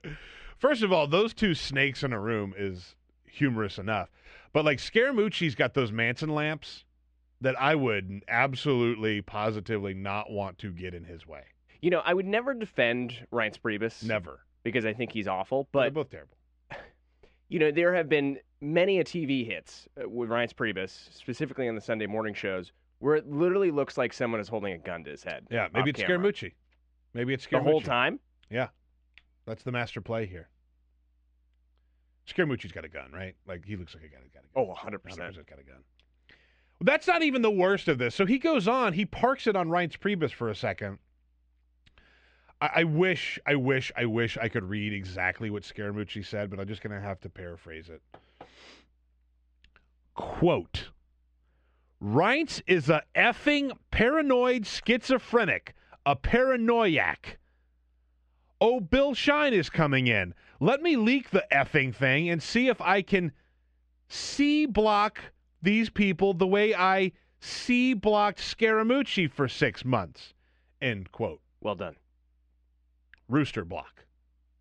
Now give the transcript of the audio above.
First of all, those two snakes in a room is humorous enough, but like Scaramucci's got those Manson lamps. That I would absolutely, positively not want to get in his way. You know, I would never defend Ryan Priebus. Never. Because I think he's awful. But, They're both terrible. You know, there have been many a TV hits with Ryan Priebus, specifically on the Sunday morning shows, where it literally looks like someone is holding a gun to his head. Yeah, maybe it's, maybe it's Scaramucci. Maybe it's Scaramucci. The Mucci. whole time? Yeah. That's the master play here. Scaramucci's got a gun, right? Like he looks like a guy who's got a gun. Oh, 100%. percent has got a gun. That's not even the worst of this. So he goes on, he parks it on Reince Priebus for a second. I, I wish, I wish, I wish I could read exactly what Scaramucci said, but I'm just going to have to paraphrase it. Quote Reince is a effing paranoid schizophrenic, a paranoiac. Oh, Bill Shine is coming in. Let me leak the effing thing and see if I can see block. These people, the way I see blocked Scaramucci for six months. End quote. Well done. Rooster block.